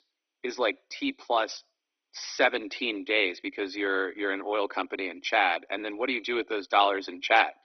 is like T plus seventeen days because you're you an oil company in Chad and then what do you do with those dollars in Chad?